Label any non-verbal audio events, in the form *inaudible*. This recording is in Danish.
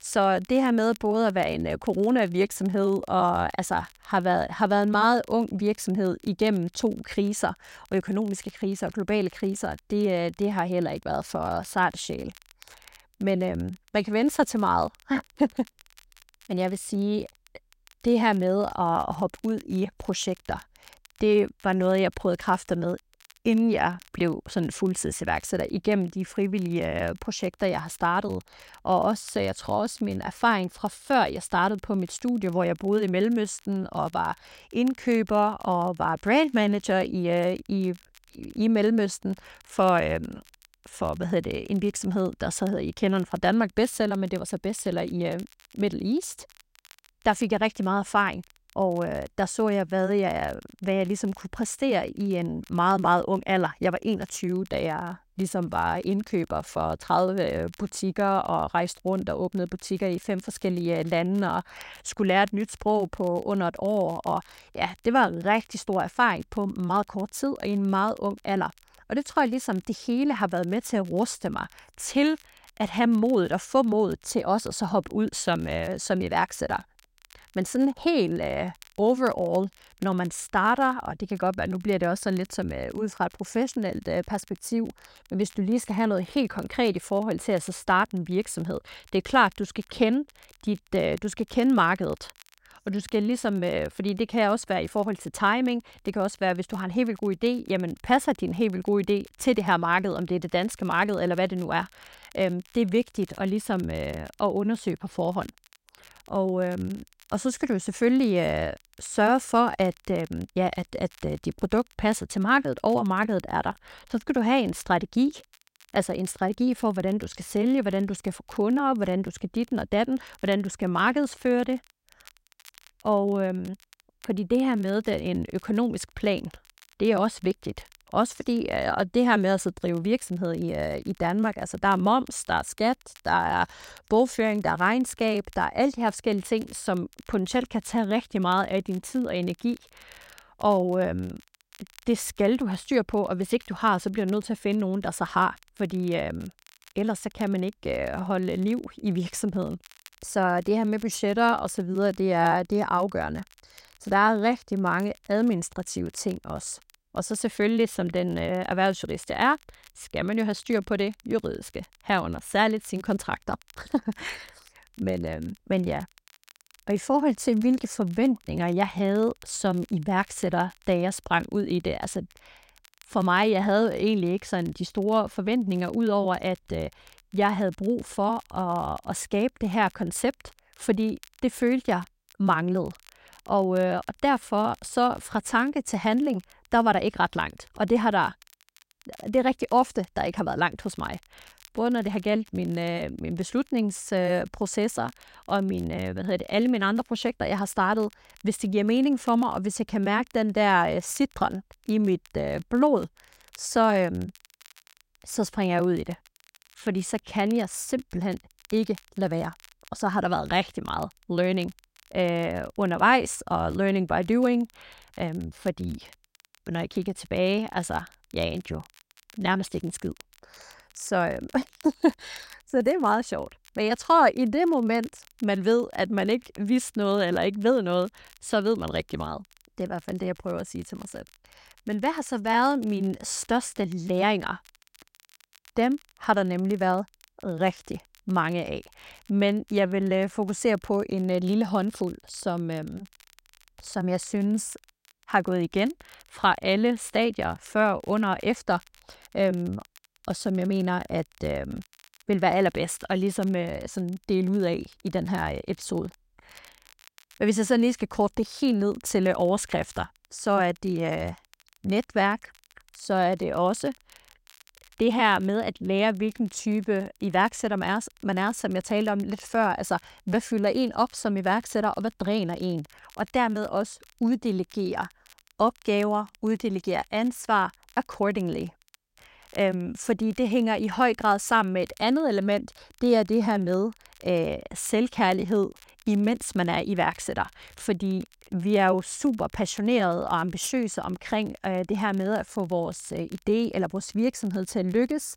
Så det her med både at være en øh, coronavirksomhed og altså har været, har været en meget ung virksomhed igennem to kriser, og økonomiske kriser og globale kriser, det, øh, det har heller ikke været for sartesjæl. Men øh, man kan vende sig til meget. *laughs* Men jeg vil sige, det her med at hoppe ud i projekter, det var noget, jeg prøvede kræfter med, inden jeg blev sådan fuldtids iværksætter, igennem de frivillige øh, projekter, jeg har startet. Og også, så jeg tror også, min erfaring fra før, jeg startede på mit studie, hvor jeg boede i Mellemøsten og var indkøber og var brandmanager i, øh, i, i Mellemøsten for, øh, for hvad hedder det en virksomhed der så hedder i kender fra Danmark bestseller men det var så bestseller i uh, Middle East der fik jeg rigtig meget erfaring og uh, der så jeg hvad jeg hvad jeg ligesom kunne præstere i en meget meget ung alder jeg var 21 da jeg ligesom var indkøber for 30 butikker og rejste rundt og åbnede butikker i fem forskellige lande og skulle lære et nyt sprog på under et år og ja det var rigtig stor erfaring på meget kort tid og i en meget ung alder og det tror jeg ligesom, at det hele har været med til at ruste mig til at have modet og få modet til også at så hoppe ud som, øh, som iværksætter. Men sådan helt øh, overall, når man starter, og det kan godt være, at nu bliver det også sådan lidt som, øh, ud fra et professionelt øh, perspektiv, men hvis du lige skal have noget helt konkret i forhold til at altså starte en virksomhed. Det er klart, du at øh, du skal kende markedet. Og du skal ligesom, øh, fordi det kan også være i forhold til timing, det kan også være, hvis du har en helt vildt god idé, jamen passer din helt vildt god idé til det her marked, om det er det danske marked, eller hvad det nu er. Øhm, det er vigtigt at ligesom øh, at undersøge på forhånd. Og, øhm, og så skal du selvfølgelig øh, sørge for, at, øhm, ja, at, at, at dit produkt passer til markedet, og at markedet er der. Så skal du have en strategi, altså en strategi for, hvordan du skal sælge, hvordan du skal få kunder hvordan du skal ditten og datten hvordan du skal markedsføre det, og øhm, fordi det her med det en økonomisk plan, det er også vigtigt. Også fordi øh, og det her med at så drive virksomhed i, øh, i Danmark, altså der er moms, der er skat, der er bogføring, der er regnskab, der er alle de her forskellige ting, som potentielt kan tage rigtig meget af din tid og energi. Og øh, det skal du have styr på, og hvis ikke du har, så bliver du nødt til at finde nogen, der så har. Fordi øh, ellers så kan man ikke øh, holde liv i virksomheden. Så det her med budgetter og så videre, det er det er afgørende. Så der er rigtig mange administrative ting også. Og så selvfølgelig som den øh, erhvervsjurist jeg er, skal man jo have styr på det juridiske herunder særligt sine kontrakter. *laughs* men øhm, men ja. Og i forhold til hvilke forventninger jeg havde som iværksætter, da jeg sprang ud i det, altså for mig, jeg havde egentlig ikke sådan de store forventninger udover at øh, jeg havde brug for at, at skabe det her koncept, fordi det følte jeg manglede. Og, øh, og derfor, så fra tanke til handling, der var der ikke ret langt. Og det har der, det er rigtig ofte, der ikke har været langt hos mig. Både når det har galt min, øh, min beslutningsprocesser øh, og min, øh, hvad hedder det, alle mine andre projekter, jeg har startet. Hvis det giver mening for mig, og hvis jeg kan mærke den der øh, citron i mit øh, blod, så, øh, så springer jeg ud i det fordi så kan jeg simpelthen ikke lade være. Og så har der været rigtig meget learning øh, undervejs og learning by doing. Øh, fordi når jeg kigger tilbage, altså, jeg er jo nærmest ikke en skid. Så, øh, *laughs* så det er meget sjovt. Men jeg tror, at i det moment, man ved, at man ikke vidste noget, eller ikke ved noget, så ved man rigtig meget. Det er i hvert fald det, jeg prøver at sige til mig selv. Men hvad har så været mine største læringer? Dem har der nemlig været rigtig mange af. Men jeg vil øh, fokusere på en øh, lille håndfuld, som, øh, som jeg synes, har gået igen fra alle stadier før, under og efter. Øh, og som jeg mener, at øh, vil være allerbedst, og ligesom øh, del ud af i den her øh, episode. Men hvis jeg så lige skal kort det helt ned til øh, overskrifter, så er det øh, netværk, så er det også. Det her med at lære, hvilken type iværksætter man er, man er, som jeg talte om lidt før. Altså, hvad fylder en op som iværksætter, og hvad dræner en? Og dermed også uddelegere opgaver, uddelegere ansvar accordingly. Øhm, fordi det hænger i høj grad sammen med et andet element. Det er det her med øh, selvkærlighed, imens man er iværksætter. Fordi... Vi er jo super passionerede og ambitiøse omkring øh, det her med at få vores øh, idé eller vores virksomhed til at lykkes,